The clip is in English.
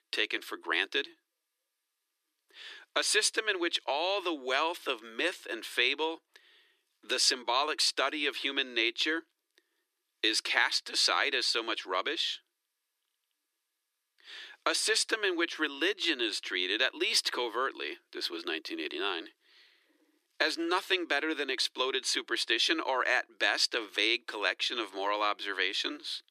taken for granted. A system in which all the wealth of myth and fable, the symbolic study of human nature, is cast aside as so much rubbish. A system in which religion is treated, at least covertly, this was 1989, as nothing better than exploded superstition or at best a vague collection of moral observations.